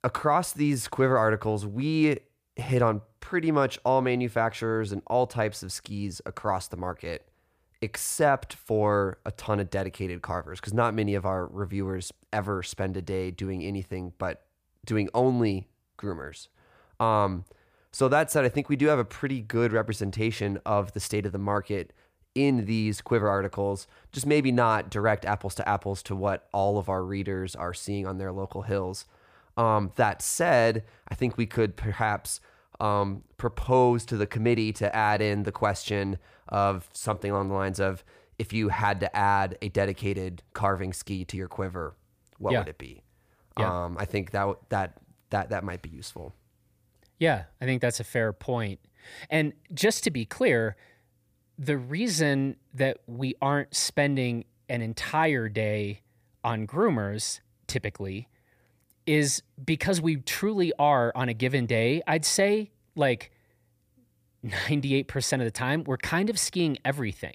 across these quiver articles, we hit on pretty much all manufacturers and all types of skis across the market, except for a ton of dedicated carvers, because not many of our reviewers ever spend a day doing anything but doing only groomers. Um, so that said, I think we do have a pretty good representation of the state of the market. In these quiver articles, just maybe not direct apples to apples to what all of our readers are seeing on their local hills. Um, that said, I think we could perhaps um, propose to the committee to add in the question of something along the lines of if you had to add a dedicated carving ski to your quiver, what yeah. would it be? Yeah. Um, I think that, that, that, that might be useful. Yeah, I think that's a fair point. And just to be clear, the reason that we aren't spending an entire day on groomers typically is because we truly are on a given day i'd say like 98% of the time we're kind of skiing